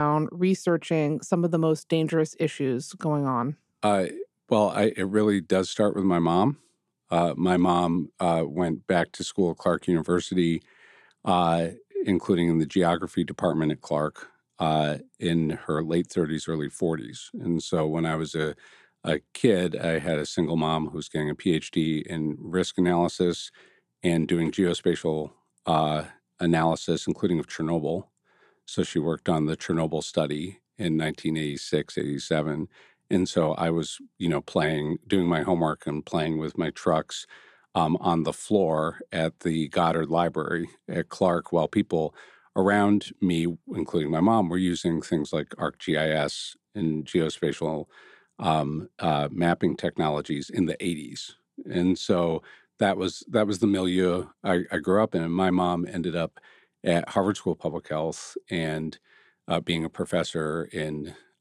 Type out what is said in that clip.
researching some of the most dangerous issues going on? Uh, well, I, it really does start with my mom. Uh, my mom uh, went back to school at Clark University, uh, including in the geography department at Clark, uh, in her late 30s, early 40s. And so when I was a a kid i had a single mom who was getting a phd in risk analysis and doing geospatial uh, analysis including of chernobyl so she worked on the chernobyl study in 1986 87 and so i was you know playing doing my homework and playing with my trucks um, on the floor at the goddard library at clark while people around me including my mom were using things like arcgis and geospatial um, uh Mapping technologies in the 80s, and so that was that was the milieu I, I grew up in. And My mom ended up at Harvard School of Public Health and uh, being a professor in